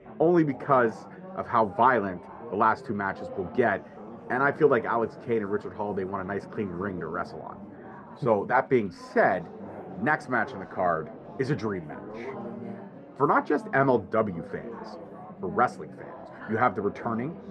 only because of how violent the last two matches will get. And I feel like Alex Kane and Richard Hall, they want a nice clean ring to wrestle on. So that being said, next match in the card is a dream match. For not just MLW fans, for wrestling fans, you have the returning